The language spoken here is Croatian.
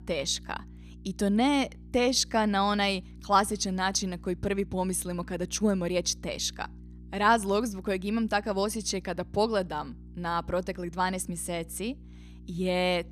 teška. I to ne teška na onaj klasičan način na koji prvi pomislimo kada čujemo riječ teška. Razlog zbog kojeg imam takav osjećaj kada pogledam na proteklih 12 mjeseci je